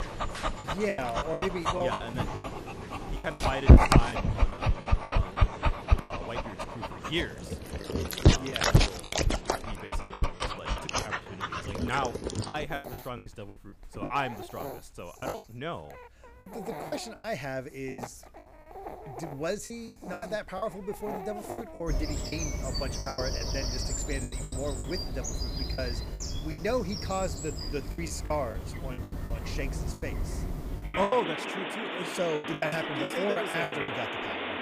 Yeah, or maybe well, yeah, and that he kind of bided his time on um on uh, Whitebeard's crew for years. Um, yeah, until he basically just like took the opportunity. is like now I have the strongest Devil Fruit, so I'm the strongest. So I don't know. Well, the the question I have is. Was he not that powerful before the Devil Fruit, or did he gain a bunch of power and then just expand it even more with the Devil Fruit? Because we know he caused the the three scars on, on Shanks' face. Oh, that's true, too. So, did that happen did, did before that or after a... he got the power?